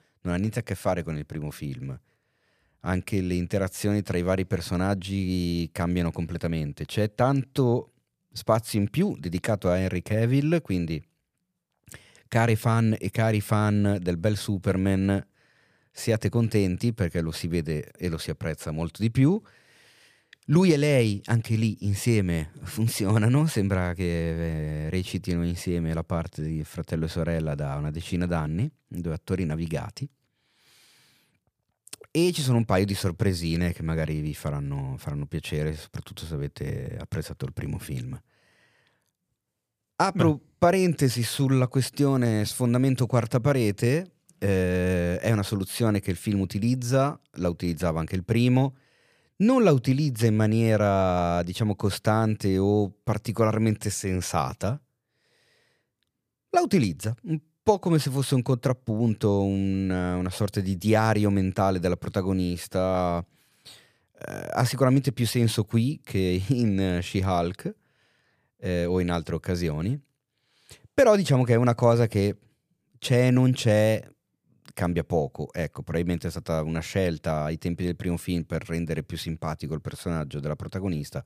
non ha niente a che fare con il primo film. Anche le interazioni tra i vari personaggi cambiano completamente. C'è tanto. Spazio in più dedicato a Henry Cavill, quindi cari fan e cari fan del bel Superman, siate contenti perché lo si vede e lo si apprezza molto di più. Lui e lei anche lì insieme funzionano, sembra che recitino insieme la parte di fratello e sorella da una decina d'anni, due attori navigati. E ci sono un paio di sorpresine che magari vi faranno, faranno piacere, soprattutto se avete apprezzato il primo film. Apro Beh. parentesi sulla questione sfondamento quarta parete: eh, è una soluzione che il film utilizza, la utilizzava anche il primo, non la utilizza in maniera diciamo costante o particolarmente sensata. La utilizza un po'. Poco come se fosse un contrappunto, un, una sorta di diario mentale della protagonista, ha sicuramente più senso qui che in She-Hulk eh, o in altre occasioni, però diciamo che è una cosa che c'è, non c'è, cambia poco, ecco probabilmente è stata una scelta ai tempi del primo film per rendere più simpatico il personaggio della protagonista,